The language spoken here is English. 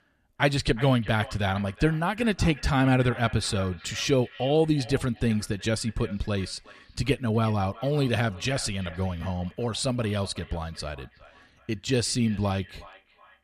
I just kept going back to that. I'm like, they're not going to take time out of their episode to show all these different things that Jesse put in place to get Noel out only to have Jesse end up going home or somebody else get blindsided. It just seemed like,